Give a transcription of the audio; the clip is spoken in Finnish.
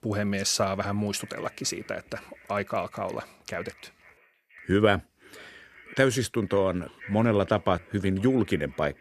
puhemies saa vähän muistutellakin siitä, että aika alkaa olla käytetty. Hyvä. Täysistunto on monella tapaa hyvin julkinen